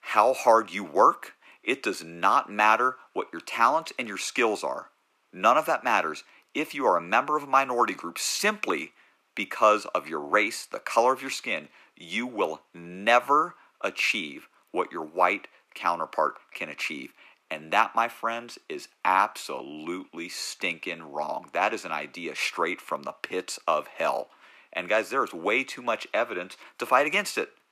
how hard you work. It does not matter what your talents and your skills are. None of that matters if you are a member of a minority group simply because of your race, the color of your skin. You will never achieve what your white counterpart can achieve. And that, my friends, is absolutely stinking wrong. That is an idea straight from the pits of hell. And guys, there is way too much evidence to fight against it,